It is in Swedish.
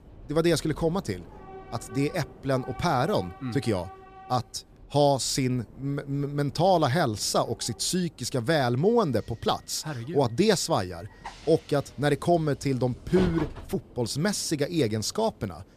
det var det jag skulle komma till. Att det är äpplen och päron, mm. tycker jag. att ha sin m- mentala hälsa och sitt psykiska välmående på plats Herregud. och att det svajar. Och att när det kommer till de pur fotbollsmässiga egenskaperna